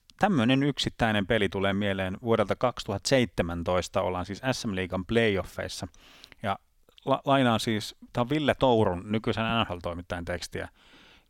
tämmöinen yksittäinen peli tulee mieleen vuodelta 2017, ollaan siis sm Liigan playoffeissa. Ja la- lainaan siis, tämä Ville Tourun nykyisen NHL-toimittajan tekstiä.